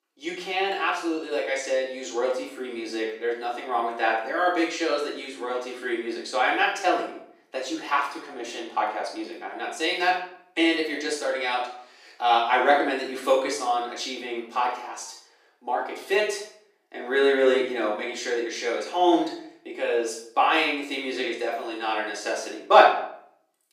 you can absolutely, like I said, use royalty free music. There's nothing wrong with that. There are big shows that use royalty free music. So I'm not telling you that you have to commission podcast music. I'm not saying that. And if you're just starting out, uh, I recommend that you focus on achieving podcast market fit and really, really, you know, making sure that your show is honed because buying theme music is definitely not a necessity. but